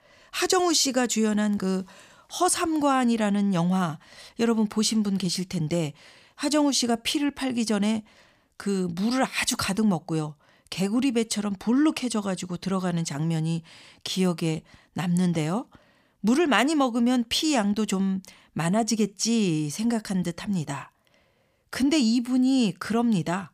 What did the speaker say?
하정우 씨가 주연한 그 허삼관이라는 영화, 여러분 보신 분 계실 텐데, 하정우 씨가 피를 팔기 전에 그 물을 아주 가득 먹고요. 개구리 배처럼 볼록해져 가지고 들어가는 장면이 기억에 남는데요. 물을 많이 먹으면 피 양도 좀 많아지겠지 생각한 듯 합니다. 근데 이분이 그럽니다.